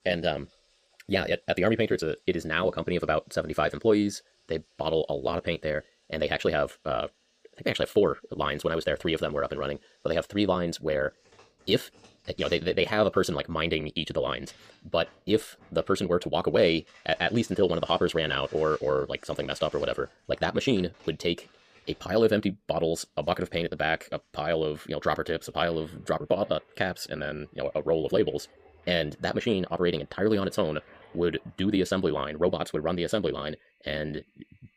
And, um, yeah, at, at the army painter, it's a, it is now a company of about 75 employees. They bottle a lot of paint there and they actually have, uh, I think they actually have four lines. When I was there, three of them were up and running. But so they have three lines where, if, you know, they, they, they have a person like minding each of the lines. But if the person were to walk away at, at least until one of the hoppers ran out or, or like something messed up or whatever, like that machine would take a pile of empty bottles, a bucket of paint at the back, a pile of you know dropper tips, a pile of dropper bo- uh, caps, and then you know a, a roll of labels, and that machine operating entirely on its own would do the assembly line. Robots would run the assembly line, and